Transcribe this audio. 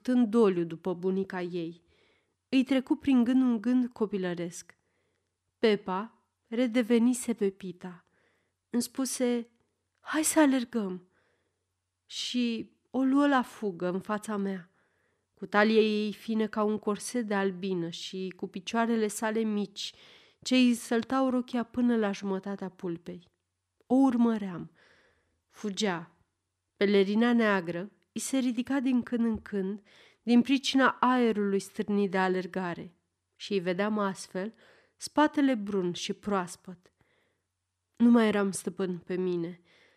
doliu după bunica ei. Îi trecu prin gând un gând copilăresc. Pepa redevenise pe Pita. Îmi spuse, hai să alergăm. Și o luă la fugă în fața mea. Cu talie ei fine ca un corset de albină și cu picioarele sale mici, ce îi săltau rochia până la jumătatea pulpei. O urmăream. Fugea, Telerina neagră îi se ridica din când în când din pricina aerului strânit de alergare și îi vedeam astfel spatele brun și proaspăt. Nu mai eram stăpân pe mine.